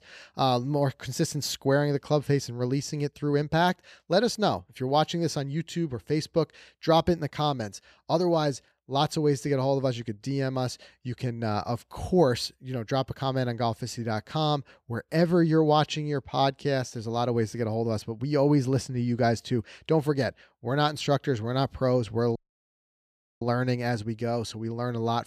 uh, more consistent squaring of the club face and releasing it through impact, let us know. If you're watching this on YouTube or Facebook, drop it in the comments. Otherwise, Lots of ways to get a hold of us. You could DM us. You can uh, of course, you know, drop a comment on golfisticity.com. Wherever you're watching your podcast, there's a lot of ways to get a hold of us. But we always listen to you guys too. Don't forget, we're not instructors, we're not pros. We're learning as we go. So we learn a lot